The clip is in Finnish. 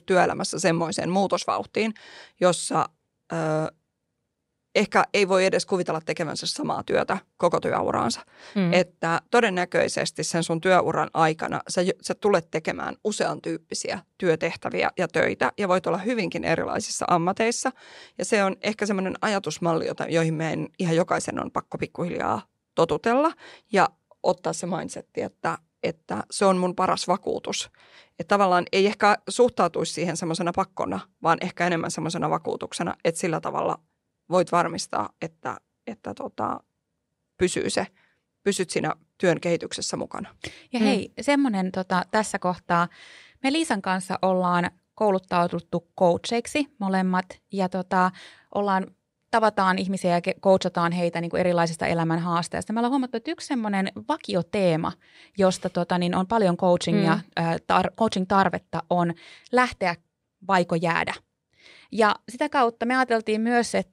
työelämässä semmoiseen muutosvauhtiin, jossa ö, ehkä ei voi edes kuvitella tekemänsä samaa työtä koko työuraansa. Mm. Että todennäköisesti sen sun työuran aikana sä, sä, tulet tekemään usean tyyppisiä työtehtäviä ja töitä ja voit olla hyvinkin erilaisissa ammateissa. Ja se on ehkä semmoinen ajatusmalli, jota, joihin meidän ihan jokaisen on pakko pikkuhiljaa totutella ja ottaa se mindset, että, että se on mun paras vakuutus. Että tavallaan ei ehkä suhtautuisi siihen semmoisena pakkona, vaan ehkä enemmän semmoisena vakuutuksena, että sillä tavalla voit varmistaa, että, että tota, pysyy se, pysyt siinä työn kehityksessä mukana. Ja hei, mm. semmoinen tota, tässä kohtaa, me Liisan kanssa ollaan kouluttaututtu coacheiksi molemmat ja tota, ollaan, tavataan ihmisiä ja coachataan heitä niin erilaisista elämän haasteista. Me ollaan huomattu, että yksi semmoinen vakioteema, josta tota, niin on paljon coaching mm. tar, coaching-tarvetta on lähteä vaiko jäädä. Ja sitä kautta me ajateltiin myös,